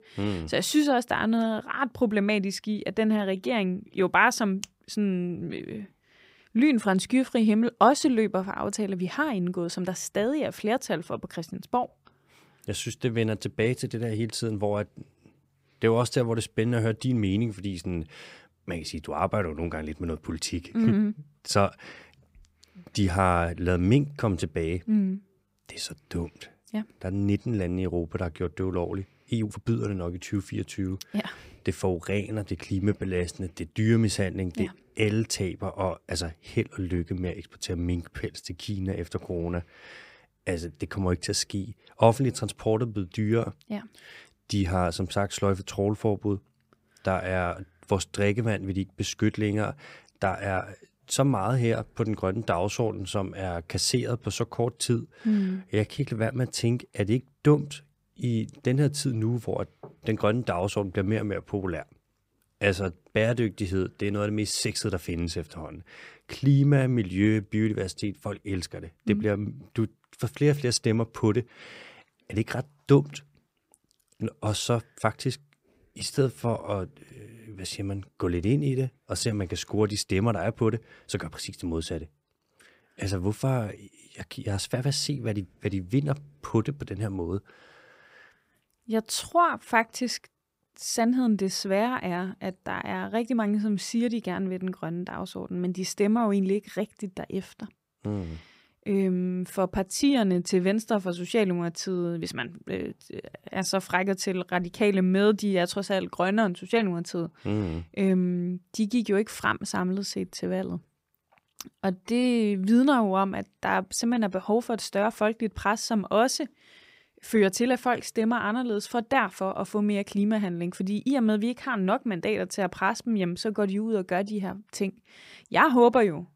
Så jeg synes også, der er noget ret problematisk i, at den her regering jo bare som sådan, øh, lyn fra en skyfri himmel også løber for aftaler, vi har indgået, som der stadig er flertal for på Christiansborg. Jeg synes, det vender tilbage til det der hele tiden, hvor at, det er jo også der, hvor det er spændende at høre din mening, fordi sådan... Man kan sige, du arbejder jo nogle gange lidt med noget politik. Mm-hmm. Så de har lavet mink komme tilbage. Mm. Det er så dumt. Yeah. Der er 19 lande i Europa, der har gjort det ulovligt. EU forbyder det nok i 2024. Yeah. Det forurener, det er klimabelastende, det er dyremishandling, det er yeah. alle taber. Og altså held og lykke med at eksportere minkpels til Kina efter corona. Altså, det kommer ikke til at ske. Offentlige transporter er blevet dyrere. Yeah. De har som sagt sløjfet trålforbud. Der er vores drikkevand vil ikke de beskytte længere. Der er så meget her på den grønne dagsorden, som er kasseret på så kort tid. Mm. Jeg kan ikke lade være med at tænke, er det ikke dumt i den her tid nu, hvor den grønne dagsorden bliver mere og mere populær? Altså bæredygtighed, det er noget af det mest sexede, der findes efterhånden. Klima, miljø, biodiversitet, folk elsker det. det bliver, du får flere og flere stemmer på det. Er det ikke ret dumt? Og så faktisk i stedet for at, hvad siger man, gå lidt ind i det og se, om man kan score de stemmer, der er på det, så gør præcis det modsatte. Altså hvorfor, jeg, jeg har svært ved at se, hvad de, hvad de vinder på det på den her måde. Jeg tror faktisk, sandheden desværre er, at der er rigtig mange, som siger, at de gerne vil den grønne dagsorden, men de stemmer jo egentlig ikke rigtigt derefter. efter mm for partierne til venstre for Socialdemokratiet, hvis man er så frækket til radikale med, de er trods alt grønnere end Socialdemokratiet, mm. de gik jo ikke frem samlet set til valget. Og det vidner jo om, at der simpelthen er behov for et større folkeligt pres, som også fører til, at folk stemmer anderledes, for derfor at få mere klimahandling. Fordi i og med, at vi ikke har nok mandater til at presse dem, jamen så går de ud og gør de her ting. Jeg håber jo,